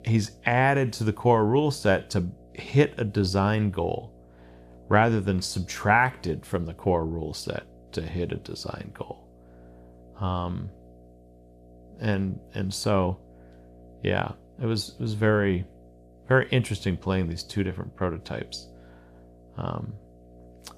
he's added to the core rule set to hit a design goal rather than subtracted from the core rule set to hit a design goal um and and so yeah it was it was very very interesting playing these two different prototypes um,